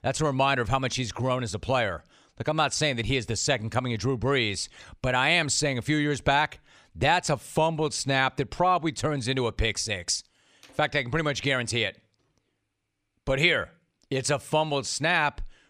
That's a reminder of how much he's grown as a player. Like, I'm not saying that he is the second coming of Drew Brees, but I am saying a few years back, that's a fumbled snap that probably turns into a pick six. In fact, I can pretty much guarantee it. But here, it's a fumbled snap,